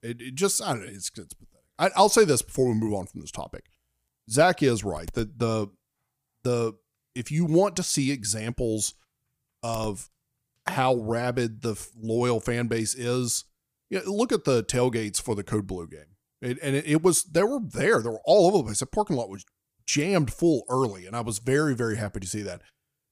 it. It just I don't know. It's pathetic. It's, it's, I'll say this before we move on from this topic. Zach is right. That the the if you want to see examples of. How rabid the f- loyal fan base is! You know, look at the tailgates for the Code Blue game, it, and it, it was—they were there. They were all over the place. The parking lot was jammed full early, and I was very, very happy to see that.